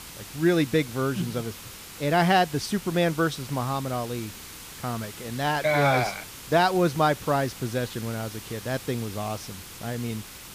like really big versions of this. And I had the Superman versus Muhammad Ali comic, and that yes. was, that was my prized possession when I was a kid. That thing was awesome. I mean,